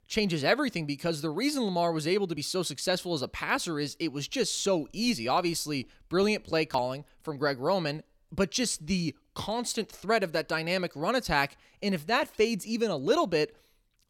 Changes everything because the reason Lamar was able to be so successful as a passer is it was just so easy. Obviously, brilliant play calling from Greg Roman, but just the constant threat of that dynamic run attack. And if that fades even a little bit,